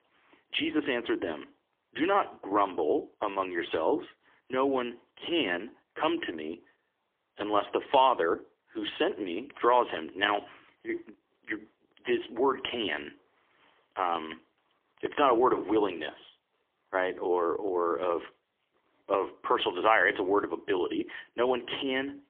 jesus answered them do not grumble among yourselves no one can come to me unless the father who sent me draws him now you're, you're, this word can um, it's not a word of willingness right or or of of personal desire it's a word of ability no one can